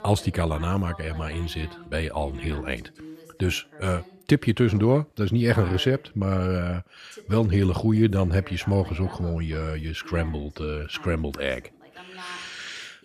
Als die kalanamaak er maar in zit, ben je al een heel eind. Dus uh, tip je tussendoor, dat is niet echt een recept, maar uh, wel een hele goede: dan heb je smogens ook gewoon je, je scrambled, uh, scrambled egg.